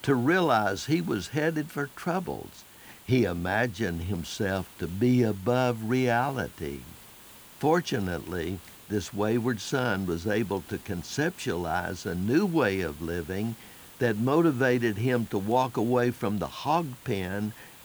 To realize he was headed for troubles. He imagined himself to be above reality. Fortunately, this wayward son was able to conceptualize a new way of living. That motivated him to walk away from the hog pen